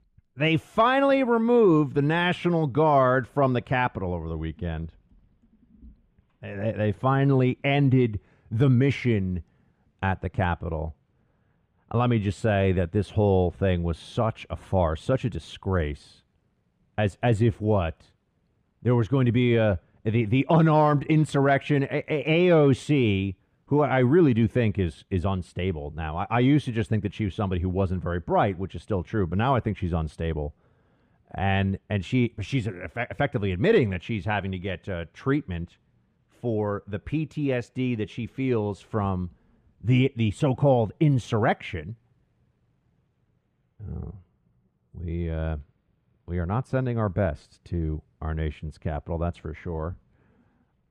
they finally removed the national guard from the capitol over the weekend they, they finally ended the mission at the capitol let me just say that this whole thing was such a farce such a disgrace as as if what. There was going to be a, the the unarmed insurrection AOC a- a- a- who I really do think is is unstable now I-, I used to just think that she was somebody who wasn't very bright, which is still true, but now I think she's unstable and and she she's effect- effectively admitting that she's having to get uh, treatment for the PTSD that she feels from the the so-called insurrection oh. we uh, we are not sending our best to our nation's capital—that's for